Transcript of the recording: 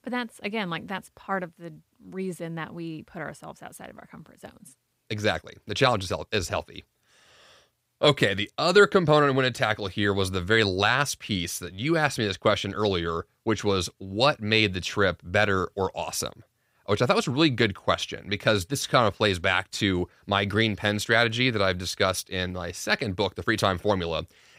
but that's again like that's part of the reason that we put ourselves outside of our comfort zones. Exactly, the challenge is, he- is healthy. Okay, the other component I wanted to tackle here was the very last piece that you asked me this question earlier, which was what made the trip better or awesome? Which I thought was a really good question because this kind of plays back to my green pen strategy that I've discussed in my second book, The Free Time Formula.